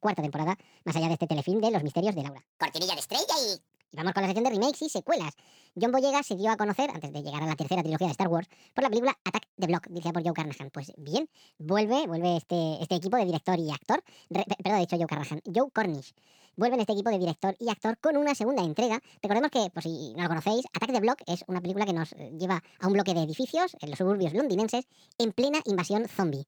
cuarta temporada más allá de este telefilm de los misterios de Laura. Cortinilla de estrella y... Y vamos con la sección de remakes y secuelas. John Boyega se dio a conocer, antes de llegar a la tercera trilogía de Star Wars, por la película Attack the Block, dirigida por Joe Carnahan. Pues bien, vuelve, vuelve este, este equipo de director y actor. Re, perdón, he dicho Joe Carnahan. Joe Cornish. Vuelven este equipo de director y actor con una segunda entrega. Recordemos que, por si no lo conocéis, Attack the Block es una película que nos lleva a un bloque de edificios en los suburbios londinenses en plena invasión zombie.